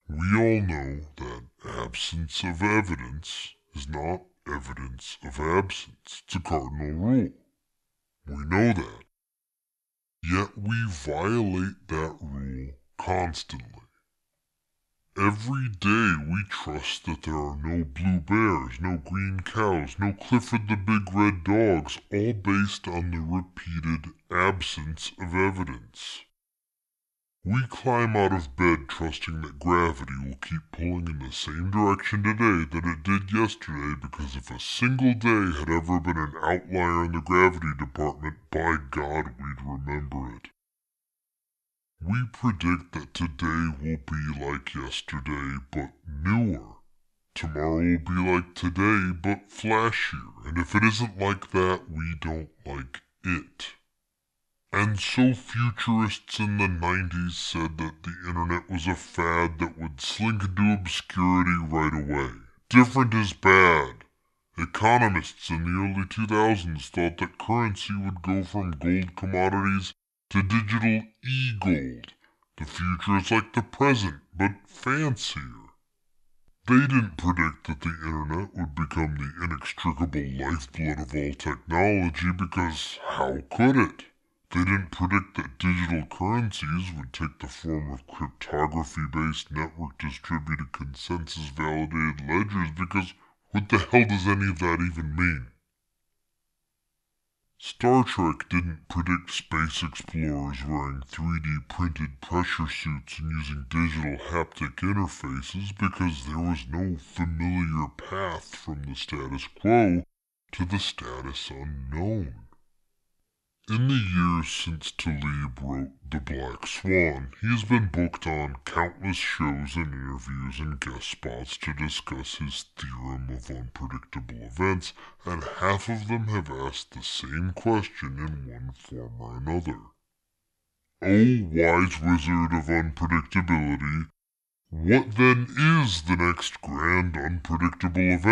We all know that absence of evidence is not evidence of absence. It's a cardinal rule. We know that. Yet we violate that rule constantly. Every day we trust that there are no blue bears, no green cows, no Clifford the Big Red Dogs, all based on the repeated absence of evidence. We climb out of bed trusting that gravity will keep pulling in the same direction today that it did yesterday because if a single day had ever been an outlier in the gravity department, by God, we'd remember it. We predict that today will be like yesterday, but newer. Tomorrow will be like today, but flashier, and if it isn't like that, we don't like it. And so, futurists in the 90s said that the internet was a fad that would slink into obscurity right away. Different is bad. Economists in the early 2000s thought that currency would go from gold commodities to digital e gold. The future is like the present, but fancier. They didn't predict that the internet would become the inextricable lifeblood of all technology because how could it? They didn't predict that digital currencies would take the form of cryptography based network distributed consensus validated ledgers because what the hell does any of that even mean? Star Trek didn't predict space explorers wearing 3D printed pressure suits and using digital haptic interfaces because there was no familiar path from the status quo to the status unknown in the years since talib wrote the black swan he has been booked on countless shows and interviews and guest spots to discuss his theorem of unpredictable events and half of them have asked the same question in one form or another. oh wise wizard of unpredictability what then is the next grand unpredictable